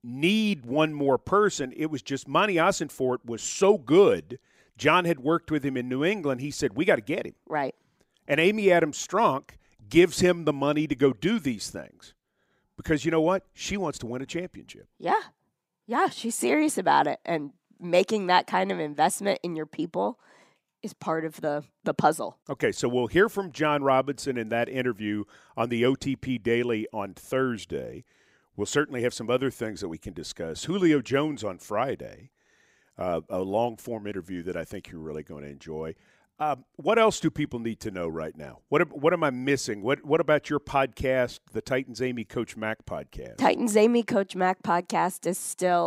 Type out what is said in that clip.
need one more person. It was just Monty Osinfort was so good. John had worked with him in New England, he said, We gotta get him. Right. And Amy Adams Strunk gives him the money to go do these things because you know what? She wants to win a championship. Yeah. Yeah. She's serious about it. And making that kind of investment in your people is part of the, the puzzle. Okay. So we'll hear from John Robinson in that interview on the OTP Daily on Thursday. We'll certainly have some other things that we can discuss. Julio Jones on Friday, uh, a long form interview that I think you're really going to enjoy. Uh, what else do people need to know right now? What what am I missing? What what about your podcast, the Titans Amy Coach Mac podcast? Titans Amy Coach Mac podcast is